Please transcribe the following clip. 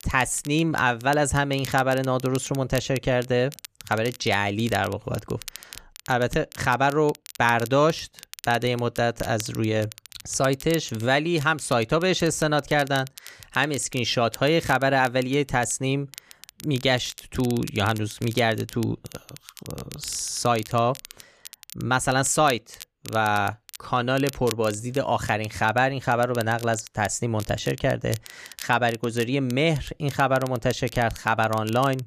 تصمیم اول از همه این خبر نادرست رو منتشر کرده خبر جعلی در واقع گفت البته خبر رو برداشت بعده مدت از روی سایتش ولی هم سایت ها بهش استناد کردن هم شات های خبر اولیه تصنیم میگشت تو یا هنوز میگرده تو سایت ها مثلا سایت و کانال پربازدید آخرین خبر این خبر رو به نقل از تصنیم منتشر کرده خبرگزاری مهر این خبر رو منتشر کرد خبر آنلاین